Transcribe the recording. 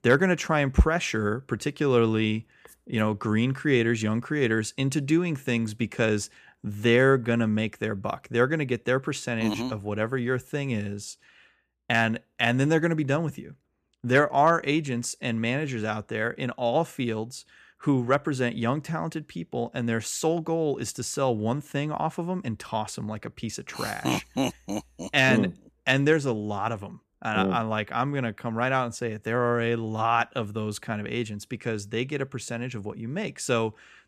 they're going to try and pressure, particularly you know, green creators, young creators, into doing things because they're going to make their buck they're going to get their percentage mm-hmm. of whatever your thing is and and then they're going to be done with you there are agents and managers out there in all fields who represent young talented people and their sole goal is to sell one thing off of them and toss them like a piece of trash and and there's a lot of them and cool. I, I'm like, I'm going to come right out and say it. there are a lot of those kind of agents because they get a percentage of what you make. So